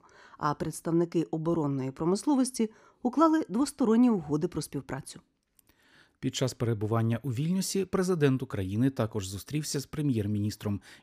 А представники оборонної промисловості уклали двосторонні угоди про співпрацю. Під час перебування у вільнюсі президент України також зустрівся з прем'єр-міністром